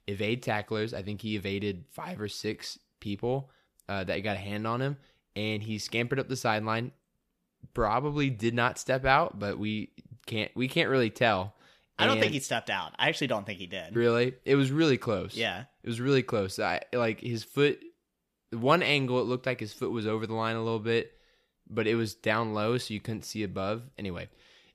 evade tacklers. I think he evaded five or six people uh, that got a hand on him, and he scampered up the sideline probably did not step out but we can't we can't really tell i and don't think he stepped out i actually don't think he did really it was really close yeah it was really close I, like his foot one angle it looked like his foot was over the line a little bit but it was down low so you couldn't see above anyway